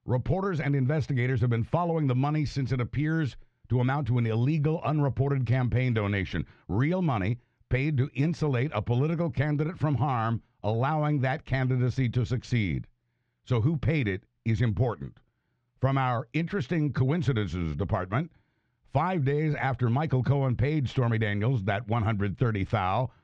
Reporters and investigators have been following the money since it appears to amount to an illegal, unreported campaign donation, real money paid to insulate a political candidate from harm, allowing that candidacy to succeed. So who paid it is important. From our interesting coincidences department, five days after Michael Cohen paid Stormy Daniels that one hundred thirty thou.